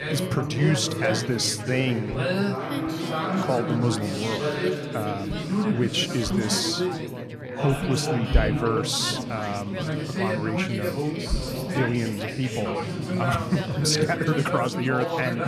is produced as this thing called the Muslim world, um, which is this hopelessly diverse. Um, Agglomeration of billions of people um, scattered across the earth, and